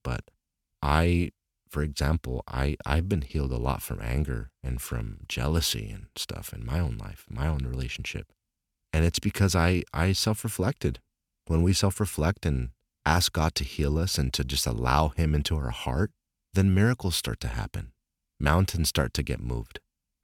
but I, for example, I, I've been healed a lot from anger and from jealousy and stuff in my own life, my own relationship. And it's because I, I self reflected. When we self reflect and ask God to heal us and to just allow Him into our heart, then miracles start to happen. Mountains start to get moved